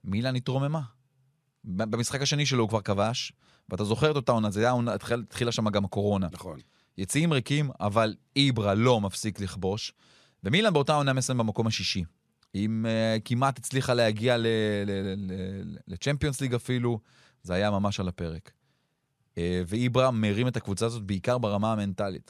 מילה נתרוממה. במשחק השני שלו הוא כבר כבש, ואתה זוכר את אותה עונה, זה היה עונה, התחילה תחיל, שם גם הקורונה. נכון. יציאים ריקים, אבל איברה לא מפסיק לכבוש. ומילן באותה עונה מסיים במקום השישי. אם uh, כמעט הצליחה להגיע לצ'מפיונס ל- ל- ל- ל- ליג אפילו, זה היה ממש על הפרק. Uh, ואיברה מרים את הקבוצה הזאת בעיקר ברמה המנטלית.